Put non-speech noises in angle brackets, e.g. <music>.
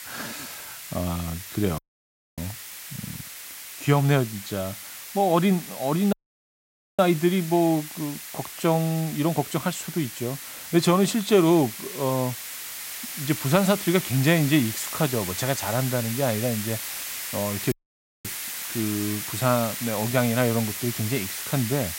<laughs> 그래요. 귀엽네요, 진짜. 뭐, 어린, 어린 아이들이 뭐, 그, 걱정, 이런 걱정 할 수도 있죠. 근데 저는 실제로, 어, 이제 부산 사투리가 굉장히 이제 익숙하죠. 뭐, 제가 잘한다는 게 아니라 이제, 어, 이렇게 그, 부산의 억양이나 이런 것들이 굉장히 익숙한데,